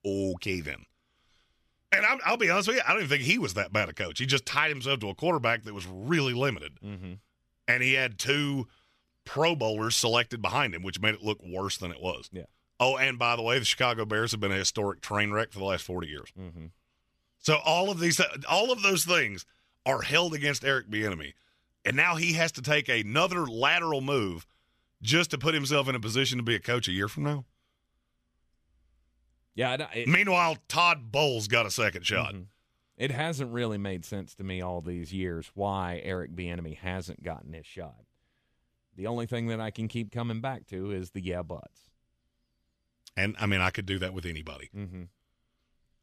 okay, then. and i'll be honest with you, i don't even think he was that bad a coach. he just tied himself to a quarterback that was really limited. Mm-hmm. and he had two pro bowlers selected behind him, which made it look worse than it was. Yeah. oh, and by the way, the chicago bears have been a historic train wreck for the last 40 years. Mm-hmm. so all of these, all of those things are held against eric, Bieniemy. And now he has to take another lateral move, just to put himself in a position to be a coach a year from now. Yeah. It, Meanwhile, Todd Bowles got a second shot. Mm-hmm. It hasn't really made sense to me all these years why Eric Bieniemy hasn't gotten his shot. The only thing that I can keep coming back to is the yeah buts. And I mean, I could do that with anybody. Mm-hmm.